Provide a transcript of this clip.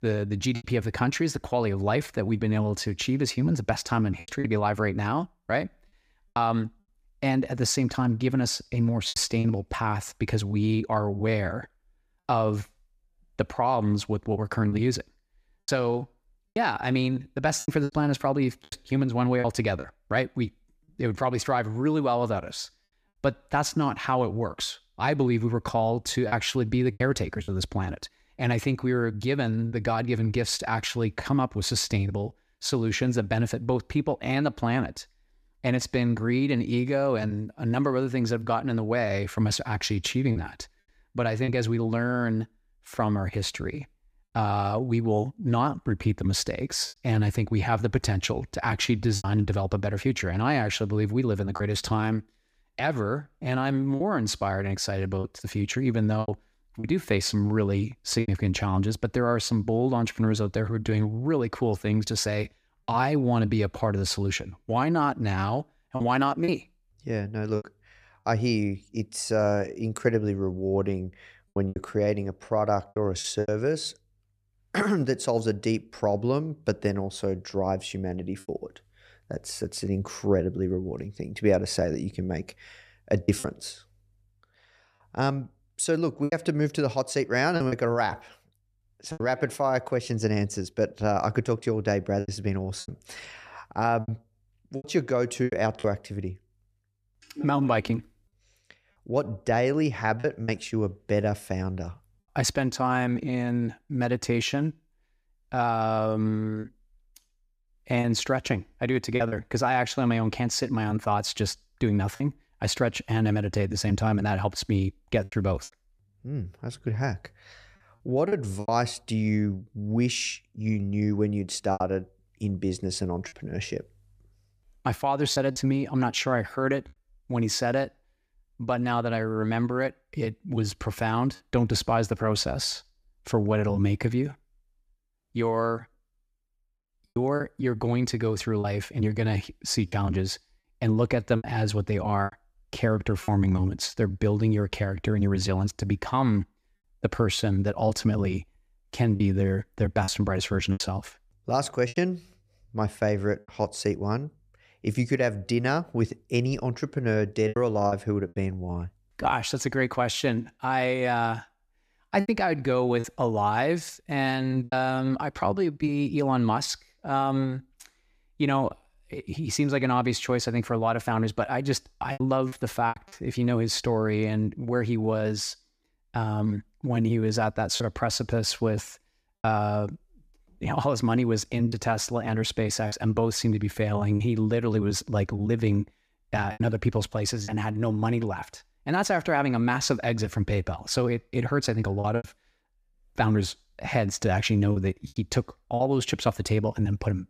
the the GDP of the countries, the quality of life that we've been able to achieve as humans, the best time in history to be alive right now, right? Um, and at the same time, given us a more sustainable path because we are aware of the problems with what we're currently using. So yeah, I mean, the best thing for this planet is probably just humans one way altogether, right? We it would probably thrive really well without us. But that's not how it works. I believe we were called to actually be the caretakers of this planet. And I think we were given the God-given gifts to actually come up with sustainable solutions that benefit both people and the planet. And it's been greed and ego and a number of other things that have gotten in the way from us actually achieving that. But I think as we learn from our history, uh, we will not repeat the mistakes. And I think we have the potential to actually design and develop a better future. And I actually believe we live in the greatest time ever. And I'm more inspired and excited about the future, even though we do face some really significant challenges. But there are some bold entrepreneurs out there who are doing really cool things to say, I want to be a part of the solution. Why not now? And why not me? Yeah, no, look, I hear you. it's uh, incredibly rewarding when you're creating a product or a service. that solves a deep problem, but then also drives humanity forward. That's, that's an incredibly rewarding thing to be able to say that you can make a difference. Um, so, look, we have to move to the hot seat round and we're going to wrap. So, rapid fire questions and answers, but uh, I could talk to you all day, Brad. This has been awesome. Um, what's your go to outdoor activity? Mountain biking. What daily habit makes you a better founder? i spend time in meditation um, and stretching i do it together because i actually on my own can't sit in my own thoughts just doing nothing i stretch and i meditate at the same time and that helps me get through both. hmm that's a good hack what advice do you wish you knew when you'd started in business and entrepreneurship my father said it to me i'm not sure i heard it when he said it but now that i remember it it was profound don't despise the process for what it'll make of you you're you're you're going to go through life and you're going to see challenges and look at them as what they are character forming moments they're building your character and your resilience to become the person that ultimately can be their their best and brightest version of self last question my favorite hot seat one if you could have dinner with any entrepreneur dead or alive who would it be and why gosh that's a great question i uh, I think i would go with alive and um, i probably be elon musk um, you know he seems like an obvious choice i think for a lot of founders but i just i love the fact if you know his story and where he was um, when he was at that sort of precipice with uh, you know, all his money was into Tesla and or SpaceX and both seem to be failing. He literally was like living uh, in other people's places and had no money left. And that's after having a massive exit from PayPal. So it, it hurts. I think a lot of founders heads to actually know that he took all those chips off the table and then put them